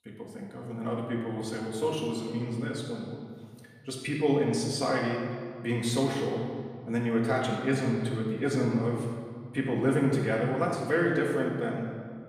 people think of, and then other people will say, "Well, socialism means this." Well, it will just people in society being social, and then you attach an ism to it, the ism of people living together. Well, that's very different than